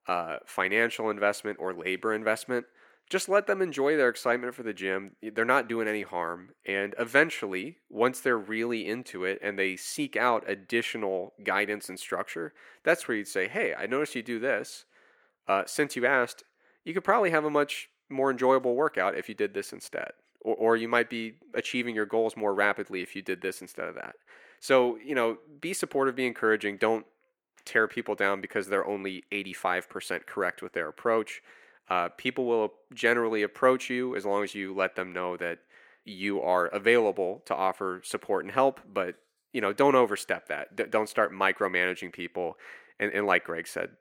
uh, financial investment or labor investment. Just let them enjoy their excitement for the gym. They're not doing any harm. And eventually, once they're really into it and they seek out additional guidance and structure, that's where you'd say, Hey, I noticed you do this. Uh, since you asked, you could probably have a much more enjoyable workout if you did this instead. Or, or you might be achieving your goals more rapidly if you did this instead of that. So, you know, be supportive, be encouraging. Don't tear people down because they're only eighty-five percent correct with their approach. Uh, people will generally approach you as long as you let them know that you are available to offer support and help. But you know, don't overstep that. D- don't start micromanaging people, and and like Greg said,